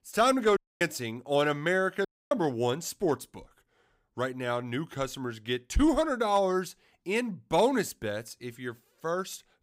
It's time to go dancing on America's number one sports book. Right now, new customers get $200 in bonus bets if your first